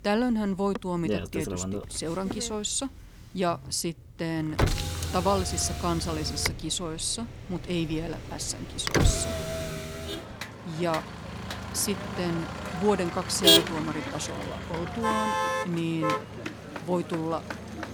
Tällöin hän voi tuomita tietysti seurankisoissa ja sitten tavallisissa kansallisissa kisoissa, mutta ei vielä SM-kisoissa. Ja sitten vuoden kaksi seuratuomaritasolla oltuaan, niin voi tulla